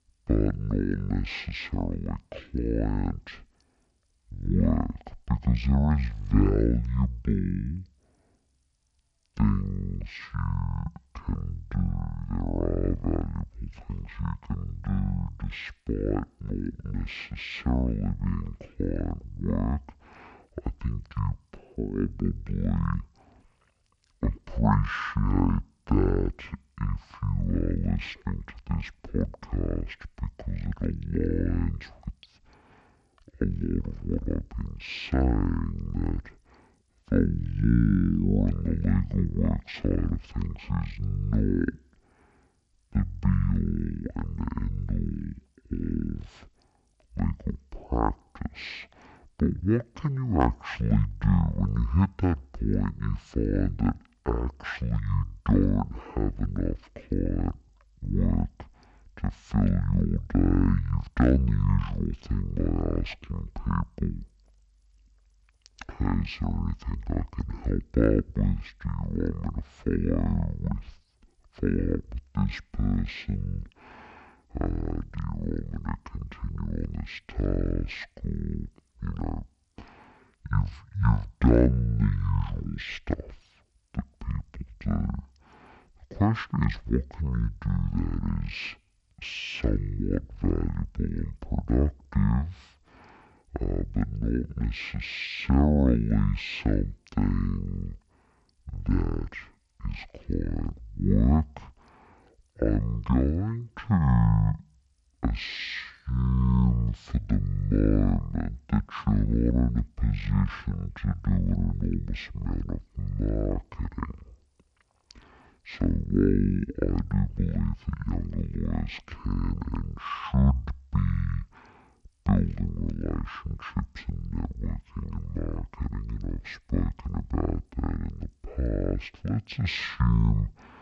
but not necessarily client work. Because there is valuable things you can do, there are valuable things you can do despite not necessarily being client work. I think you probably appreciate that if you are listening to this podcast because it aligns with a lot of what I've been saying, that the law and the legal work side of things is not the be all and end all of legal practice. But what can you actually do? When you hit that point and you find that actually you don't have enough client work to fill your day. You've done the usual thing by asking people, Hey, is there anything I can help up with? Do you want me to follow with Follow up with this person? Uh, do you want me to continue on this task? Or, you know, you've, you've done the usual stuff that people do. The question is what can you do that is somewhat valuable and productive, uh, but not necessarily something that is client work? I'm going to assume for the moment that you're not in a position to do an enormous amount of marketing. So, while I do believe that younger lawyers can and should be building relationships and networking and marketing and i've spoken about that in the past let's assume